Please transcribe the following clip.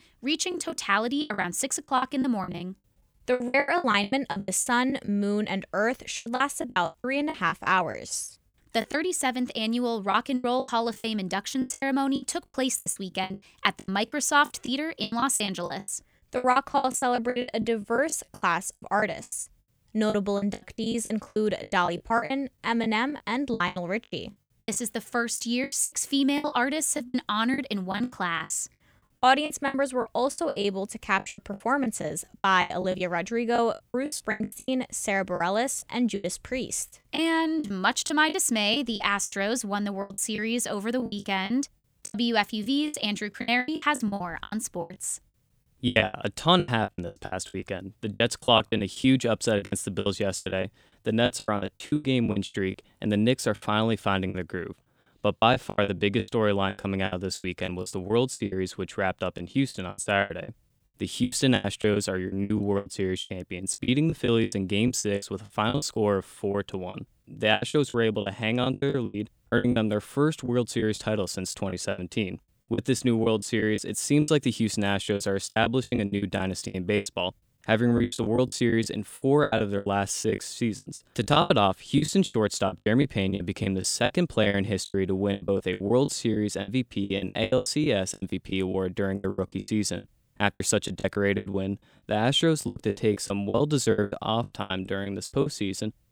reaching totality around 6 o'clock in the morning the rare alignment of the sun moon and earth should last about three and a half hours the 37th Annual Rock and Roll Hall of Fame induction ceremony took place this weekend at the Microsoft Theater in Los Angeles. The Rock Hall celebrated a diverse class of artists. Notable inductees include Dolly Parton, Eminem, and Lionel Richie. This is the first year six female artists have been honored in one class. Audience members were also able to capture performances by Olivia Rodrigo, Bruce Springsteen, Sarah Bareilles, and Judas Priest. And, much to my dismay, the Astros won the World Series over the weekend. WFUV's Andrew Craneri has more on sports. Yeah, a ton happened this past weekend. The Jets clocked in a huge upset against the Bills yesterday. The Nets are on a two-game win streak, and the Knicks are finally finding their groove. But by far the biggest storyline coming out of this weekend was the World Series which wrapped up in Houston on Saturday. The Houston Astros are your new World Series champions, beating the Phillies in game 6 with a final score of 4 to 1. The Astros were able to hang on to their lead, earning them their first World Series title since 2017. With this new World Series, it seems like the Houston Astros are establishing a new dynasty in baseball. Having reached the World Series in four out of their last six seasons. To top it off, Houston shortstop Jeremy Pena became the second player in history to win both a World Series MVP and ALCS MVP award during their rookie season. After such a decorated win, the Astros look to take some well deserved off time during this postseason,